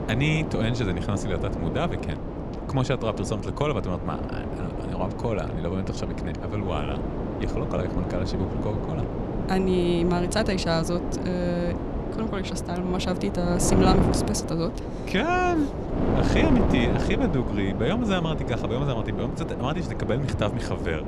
אני טוען שזה נכנס לי לתת מודע וכן. כמו שאת רואה פרסומת לקולה, ואת אומרת, מה, אני רואה קולה, אני לא באמת עכשיו אקנה, אבל וואלה, יחלוק עלייך מנכ"ל השיווק של קולה. אני מעריצה את האישה הזאת. קודם כל איש הסטייל, ממש אהבתי את השמלה המפוספסת הזאת. כן. הכי אמיתי, הכי בדוגרי, ביום הזה אמרתי ככה, ביום הזה אמרתי, ביום הזה אמרתי שתקבל מכתב מחבר.